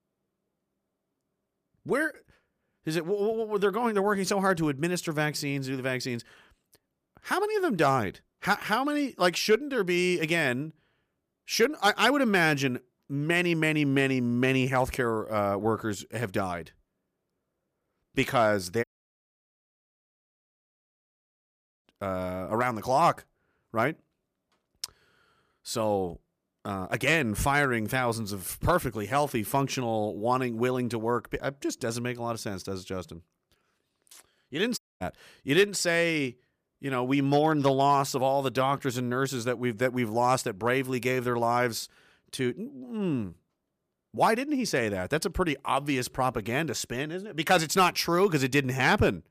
Where is it? Well, they're going, they're working so hard to administer vaccines, do the vaccines. How many of them died? How, how many, like, shouldn't there be, again, shouldn't, I, I would imagine many, many, many, many healthcare uh, workers have died because they're around the clock right so uh, again firing thousands of perfectly healthy functional wanting willing to work it just doesn't make a lot of sense does it justin you didn't that you didn't say you know we mourn the loss of all the doctors and nurses that we've that we've lost that bravely gave their lives to mm-hmm. Why didn't he say that? That's a pretty obvious propaganda spin, isn't it? Because it's not true. Because it didn't happen.